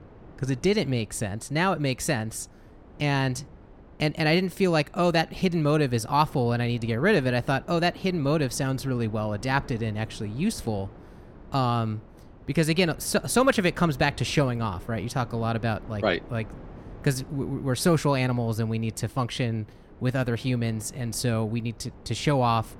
because it didn't make sense. Now it makes sense, and and and I didn't feel like, "Oh, that hidden motive is awful, and I need to get rid of it." I thought, "Oh, that hidden motive sounds really well adapted and actually useful." Um, because again so, so much of it comes back to showing off right you talk a lot about like because right. like, we're social animals and we need to function with other humans and so we need to, to show off